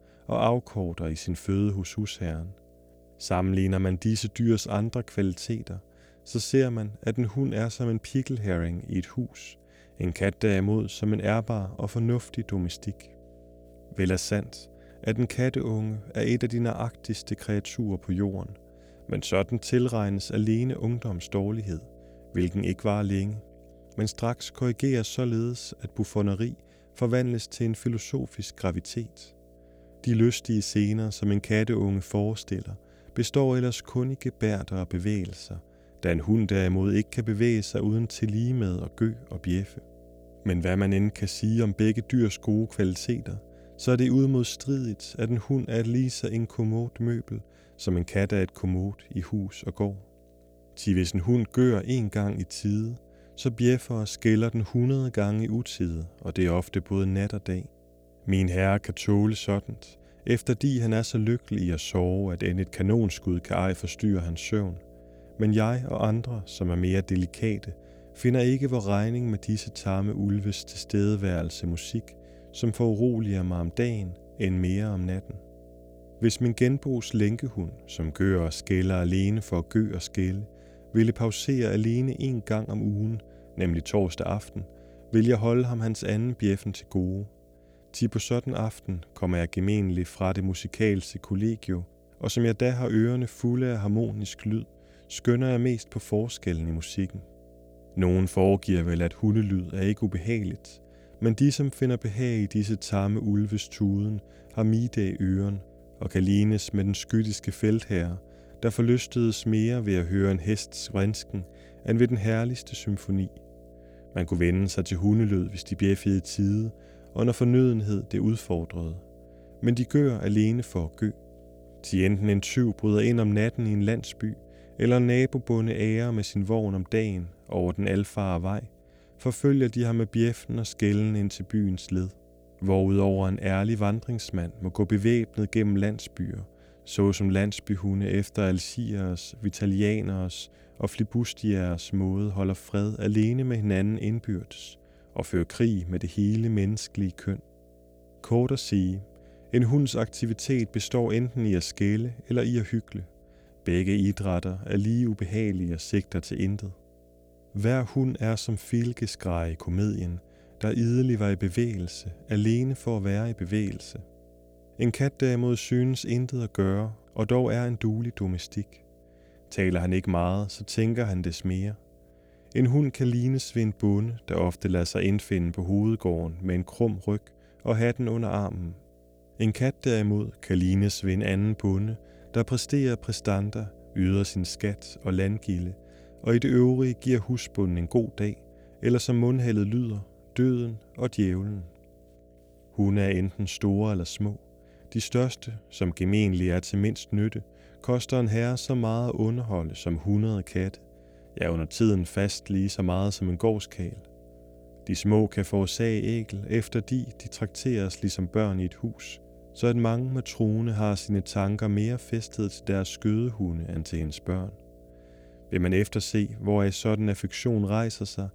og afkorter i sin føde hos husherren. Sammenligner man disse dyrs andre kvaliteter, så ser man, at den hund er som en pikkelhæring i et hus, en kat derimod som en ærbar og fornuftig domestik. Vel er sandt, at en katteunge er et af de nøjagtigste kreaturer på jorden, men sådan tilregnes alene ungdoms hvilken ikke var længe, men straks korrigeres således, at buffoneri forvandles til en filosofisk gravitet. De lystige scener, som en katteunge forestiller, består ellers kun i gebærter og bevægelser, da en hund derimod ikke kan bevæge sig uden til lige med at gø og bjeffe. Men hvad man end kan sige om begge dyrs gode kvaliteter, så er det ud mod stridigt, at en hund er lige så en kommod møbel, som en kat er et kommod i hus og gård. Ti hvis en hund gør en gang i tide, så bjeffer og skælder den hundrede gange i utide, og det er ofte både nat og dag. Min herre kan tåle sådan, efter de, han er så lykkelig i at sove, at end et kanonskud kan ej forstyrre hans søvn. Men jeg og andre, som er mere delikate, finder ikke, vor regning med disse tarme ulves tilstedeværelse musik, som foruroliger mig om dagen end mere om natten. Hvis min genbrugs lænkehund, som gør og skælder alene for at gø og skælde, ville pausere alene en gang om ugen, nemlig torsdag aften, vil jeg holde ham hans anden bjeffen til gode. Til på sådan aften kommer jeg gemenlig fra det musikalske kollegio, og som jeg da har ørerne fulde af harmonisk lyd, skynder jeg mest på forskellen i musikken. Nogen foregiver vel, at hundelyd er ikke ubehageligt, men de, som finder behag i disse tamme ulvestuden, har middag i øren og kan lignes med den skytiske feltherre, der forlystedes mere ved at høre en hests grænsken end ved den herligste symfoni. Man kunne vende sig til hundelød, hvis de bliver fede tide, og når fornødenhed det udfordrede. Men de gør alene for at gø. Til enten en tyv bryder ind om natten i en landsby, eller en nabobunde ærer med sin vogn om dagen over den alfare vej, forfølger de ham med bjeften og skælden ind til byens led, Hvorudover en ærlig vandringsmand må gå bevæbnet gennem landsbyer, såsom landsbyhunde efter alsiers, vitalianers og flibustiers måde holder fred alene med hinanden indbyrdes og fører krig med det hele menneskelige køn. Kort at sige, en hunds aktivitet består enten i at skæle eller i at hygge. Begge idrætter er lige ubehagelige og sigter til intet. Hver hund er som filkeskrej i komedien, der idelig var i bevægelse, alene for at være i bevægelse. En kat derimod synes intet at gøre, og dog er en dulig domestik. Taler han ikke meget, så tænker han des mere. En hund kan lignes ved en bonde, der ofte lader sig indfinde på hovedgården med en krum ryg og hatten under armen. En kat derimod kan lignes ved en anden bonde, der præsterer præstander, yder sin skat og landgilde, og i det øvrige giver husbunden en god dag, eller som mundhældet lyder, døden og djævlen. Hun er enten store eller små. De største, som gemenlig er til mindst nytte, koster en herre så meget at underholde som hundrede kat, ja under tiden fast lige så meget som en gårdskal. De små kan forårsage ækel efter de, de trakteres ligesom børn i et hus, så at mange matrone har sine tanker mere festet til deres skødehunde end til hendes børn. Vil man efterse, hvor af sådan affektion rejser sig,